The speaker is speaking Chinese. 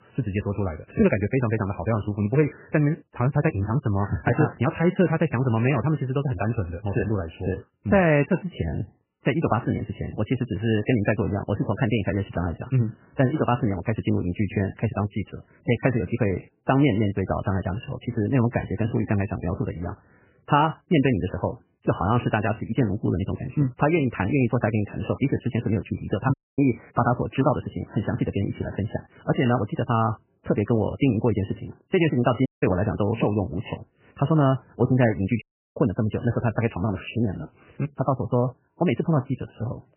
，是直接说出来的。那个感觉非常非常的好，非常舒服。你不会在那边好像他在隐藏什么，还是你要猜测他在想什么？没有，他们其实都是很单纯的，某程度来说、嗯是。是，在这之前，在一九八四年之前，我其实只是跟你们在座一样，我是从看电影才认识张艾嘉。嗯，但是一九八四年我开始进入影剧圈，开始当记者，对，开始有机会。当面面对到张爱嘉的时候，其实那种感觉跟淑玉刚才讲描述的一样。他面对你的时候，就好像是大家是一见如故的那种感觉、嗯。他愿意谈，愿意坐下来跟你谈的时候，彼此之间是没有距离的。他很愿意把他所知道的事情，很详细的跟你一起来分享、嗯。而且呢，我记得他特别跟我叮咛过一件事情，这件事情到今对我来讲都受用无穷。他说呢。我已经在影剧圈混了这么久，那时候他大概闯荡了十年了。嗯，他告诉我说，我每次碰到记者的时候